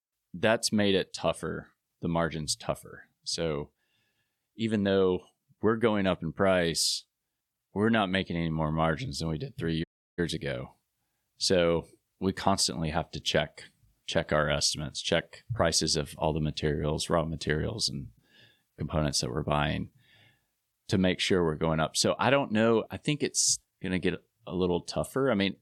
that's made it tougher. The margins tougher. So even though we're going up in price, we're not making any more margins than we did three years ago, so we constantly have to check, check our estimates, check prices of all the materials, raw materials, and components that we're buying, to make sure we're going up. So I don't know. I think it's going to get a little tougher. I mean,